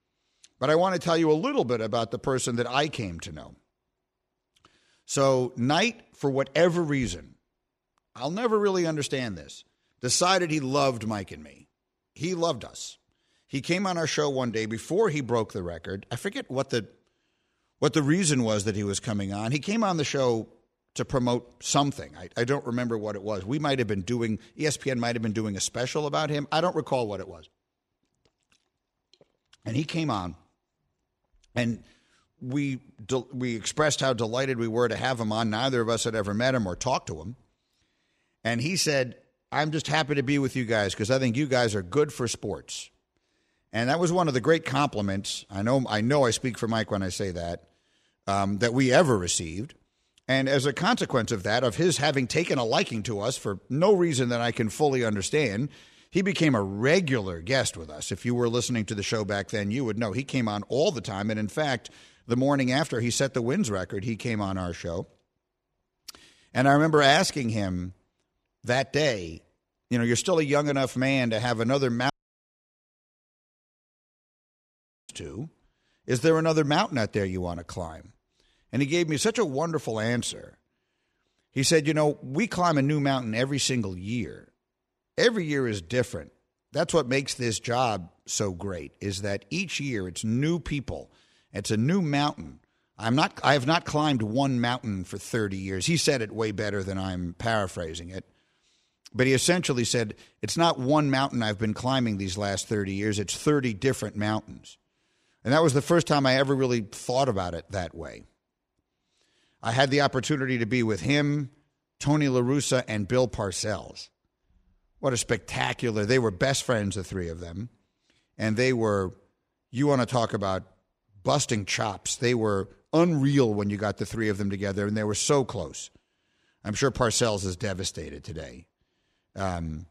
But I want to tell you a little bit about the person that I came to know. So, night for whatever reason, I'll never really understand this. Decided he loved Mike and me. He loved us. He came on our show one day before he broke the record. I forget what the what the reason was that he was coming on. He came on the show to promote something, I, I don't remember what it was. We might have been doing ESPN, might have been doing a special about him. I don't recall what it was. And he came on, and we del- we expressed how delighted we were to have him on. Neither of us had ever met him or talked to him. And he said, "I'm just happy to be with you guys because I think you guys are good for sports." And that was one of the great compliments. I know. I know. I speak for Mike when I say that um, that we ever received. And as a consequence of that, of his having taken a liking to us for no reason that I can fully understand, he became a regular guest with us. If you were listening to the show back then, you would know he came on all the time. And in fact, the morning after he set the wins record, he came on our show. And I remember asking him that day, you know, you're still a young enough man to have another mountain choose to. Is there another mountain out there you want to climb? and he gave me such a wonderful answer he said you know we climb a new mountain every single year every year is different that's what makes this job so great is that each year it's new people it's a new mountain i'm not i have not climbed one mountain for 30 years he said it way better than i'm paraphrasing it but he essentially said it's not one mountain i've been climbing these last 30 years it's 30 different mountains and that was the first time i ever really thought about it that way I had the opportunity to be with him, Tony LaRussa, and Bill Parcells. What a spectacular—they were best friends, the three of them. And they were—you want to talk about busting chops. They were unreal when you got the three of them together, and they were so close. I'm sure Parcells is devastated today. Um,